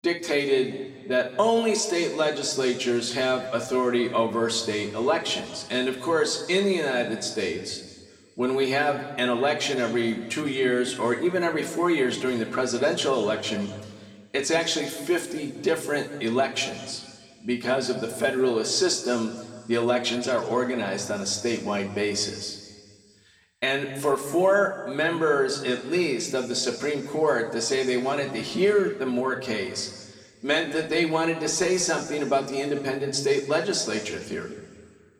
dictated. That only state legislatures have authority over state elections. And of course, in the United States, when we have an election every two years or even every four years during the presidential election, it's actually 50 different elections. Because of the federalist system, the elections are organized on a statewide basis. And for four members, at least, of the Supreme Court to say they wanted to hear the Moore case meant that they wanted to say something about the independent state legislature theory